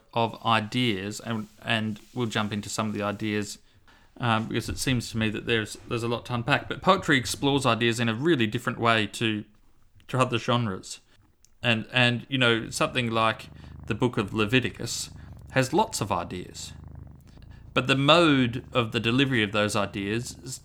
of ideas, and, and we'll jump into some of the ideas um, because it seems to me that there's, there's a lot to unpack. But poetry explores ideas in a really different way to, to other genres. And, and, you know, something like the book of Leviticus has lots of ideas. But the mode of the delivery of those ideas